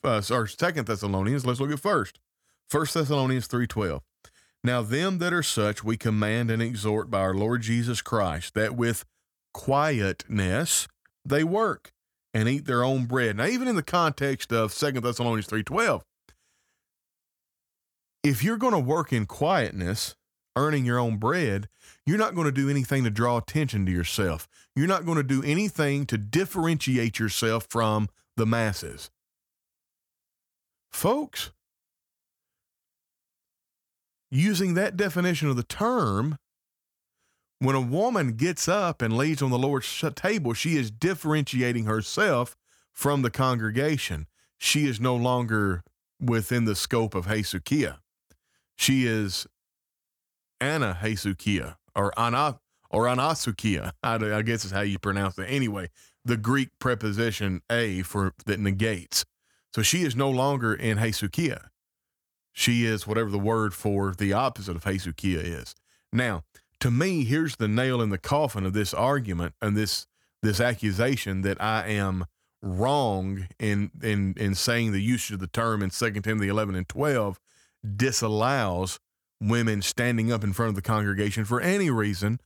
uh second uh, Thessalonians, let's look at first. First Thessalonians three twelve. Now them that are such we command and exhort by our Lord Jesus Christ that with quietness they work and eat their own bread. Now even in the context of 2 Thessalonians 3:12, if you're going to work in quietness, earning your own bread, you're not going to do anything to draw attention to yourself. You're not going to do anything to differentiate yourself from the masses. Folks, using that definition of the term when a woman gets up and lays on the Lord's table, she is differentiating herself from the congregation. She is no longer within the scope of Hezekiah. She is Anna Hezekiah, or Ana, or Ana I guess is how you pronounce it. Anyway, the Greek preposition a for that negates. So she is no longer in Hezekiah. She is whatever the word for the opposite of Hezekiah is now. To me, here's the nail in the coffin of this argument and this this accusation that I am wrong in in, in saying the usage of the term in Second Timothy eleven and twelve disallows women standing up in front of the congregation for any reason